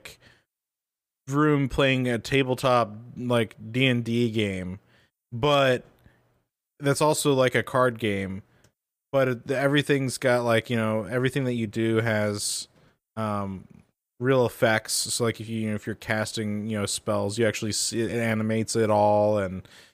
room playing a tabletop like D and D game, but that's also like a card game. But everything's got like you know everything that you do has um real effects so like if you, you know, if you're casting you know spells you actually see it animates it all and